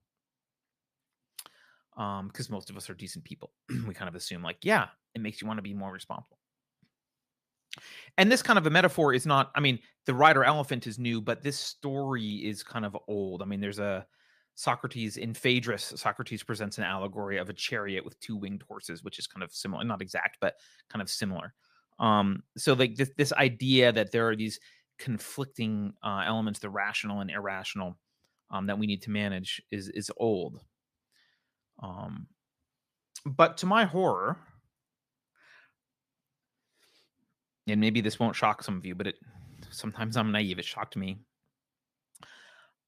Because um, most of us are decent people. we kind of assume, like, yeah, it makes you want to be more responsible. And this kind of a metaphor is not, I mean, the rider elephant is new, but this story is kind of old. I mean, there's a, Socrates in Phaedrus, Socrates presents an allegory of a chariot with two winged horses, which is kind of similar, not exact, but kind of similar. Um, so, like this, this idea that there are these conflicting uh, elements—the rational and irrational—that um, we need to manage—is is old. Um, but to my horror, and maybe this won't shock some of you, but it sometimes I'm naive. It shocked me.